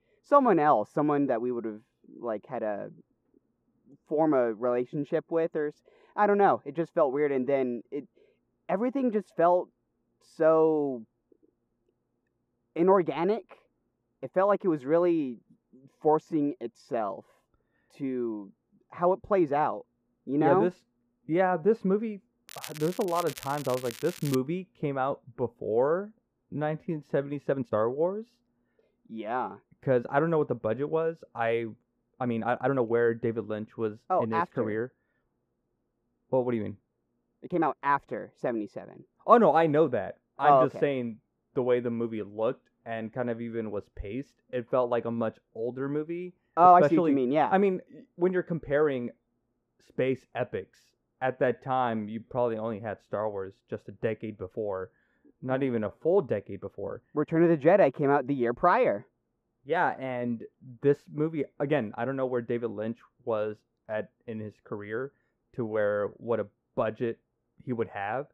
someone else, someone that we would have like had a form a relationship with or I don't know. It just felt weird. And then it everything just felt so inorganic it felt like it was really forcing itself to how it plays out you know yeah this, yeah this movie there's a lot of times i was like this movie came out before 1977 star wars yeah because i don't know what the budget was i i mean i, I don't know where david lynch was oh, in his after. career well what do you mean it came out after 77 oh no i know that i'm oh, just okay. saying the way the movie looked and kind of even was paced, it felt like a much older movie. Oh, I see what you mean, yeah. I mean, when you're comparing space epics, at that time you probably only had Star Wars just a decade before, not even a full decade before. Return of the Jedi came out the year prior. Yeah, and this movie again, I don't know where David Lynch was at in his career to where what a budget he would have